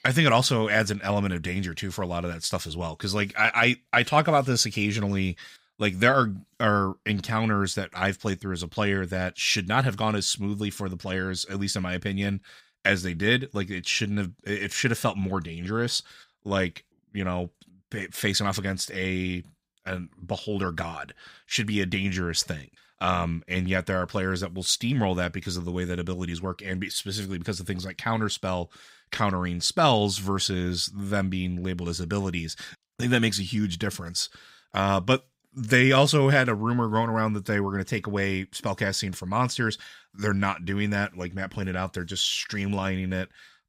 I think it also adds an element of danger too for a lot of that stuff as well. Because like I, I I talk about this occasionally. Like there are are encounters that I've played through as a player that should not have gone as smoothly for the players, at least in my opinion, as they did. Like it shouldn't have. It should have felt more dangerous. Like you know. Facing off against a, a beholder god should be a dangerous thing. um And yet, there are players that will steamroll that because of the way that abilities work and specifically because of things like counter spell, countering spells versus them being labeled as abilities. I think that makes a huge difference. Uh, but they also had a rumor going around that they were going to take away spellcasting for monsters. They're not doing that. Like Matt pointed out, they're just streamlining it.